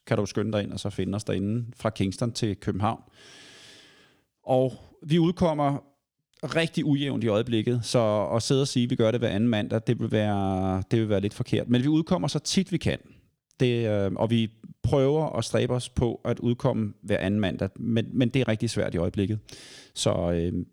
kan du skynde dig ind og så finde os derinde fra Kingston til København. Og vi udkommer rigtig ujævnt i øjeblikket, så at sidde og sige, at vi gør det hver anden mandag, det vil være, det vil være lidt forkert. Men vi udkommer så tit, vi kan. Det, øh, og vi prøver at stræbe os på at udkomme hver anden mandag, men, men det er rigtig svært i øjeblikket. Så,